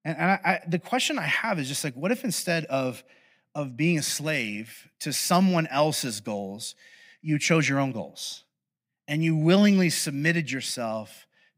And, and I, I, the question I have is just like, what if instead of of being a slave to someone else's goals, you chose your own goals and you willingly submitted yourself